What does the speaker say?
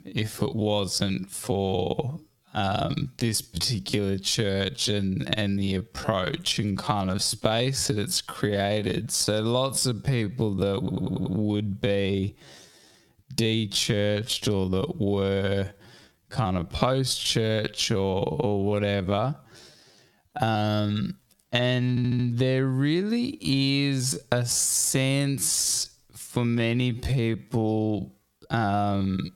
if it wasn't for um, this particular church and and the approach and kind of space that it's created. So lots of people that would be de-churched or that were kind of post-church or, or whatever. Um, and there really is a sense for many people, um,